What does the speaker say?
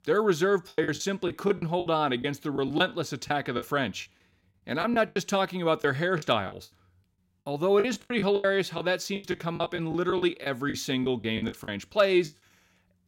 their reserve players simply couldn't hold on against the relentless attack of the french and i'm not just talking about their hairstyles although it is pretty hilarious how that seems to come up in literally every single game that french plays